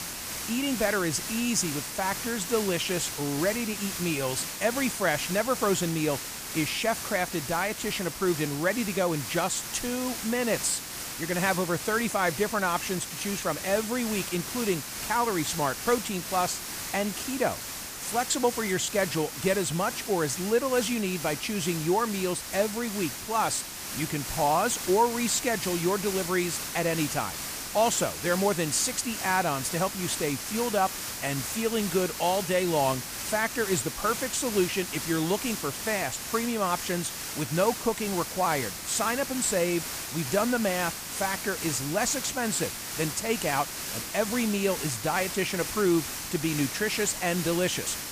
Eating better is easy with factors, delicious, ready to eat meals. Every fresh, never frozen meal is chef crafted, dietitian approved, and ready to go in just two minutes. You're going to have over 35 different options to choose from every week, including Calorie Smart, Protein Plus, and Keto. Flexible for your schedule, get as much or as little as you need by choosing your meals every week. Plus, you can pause or reschedule your deliveries at any time. Also, there are more than 60 add ons to help you stay fueled up and feeling good all day long. Factor is the perfect solution if you're looking for fast, premium options with no cooking required. Sign up and save. We've done the math. Factor is less expensive then take out and every meal is dietitian approved to be nutritious and delicious